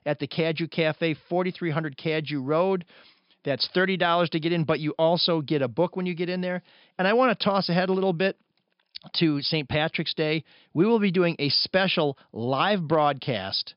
at the Cadu Cafe, 4300 Cadu Road that's $30 to get in but you also get a book when you get in there and i want to toss ahead a little bit to st patrick's day we will be doing a special live broadcast